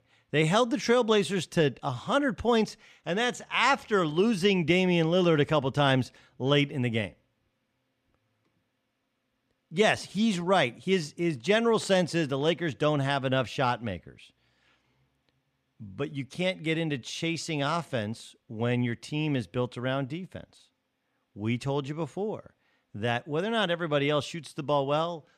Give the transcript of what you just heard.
They held the Trailblazers to 100 points, and that's after losing Damian Lillard a couple times late in the game. Yes, he's right. His, his general sense is the Lakers don't have enough shot-makers. But you can't get into chasing offense when your team is built around defense. We told you before that whether or not everybody else shoots the ball well,